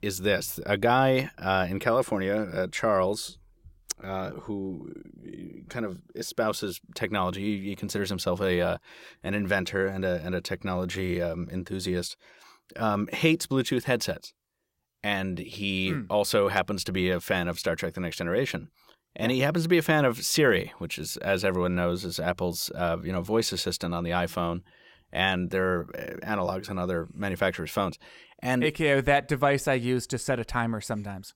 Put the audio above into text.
is this a guy uh, in California, uh, Charles, uh, who kind of espouses technology? He, he considers himself a uh, an inventor and a, and a technology um, enthusiast. Um, hates Bluetooth headsets. And he also happens to be a fan of Star Trek the Next Generation and he happens to be a fan of Siri, which is as everyone knows is Apple's uh, you know voice assistant on the iPhone and their analogs on other manufacturers phones and A.K.A. that device I use to set a timer sometimes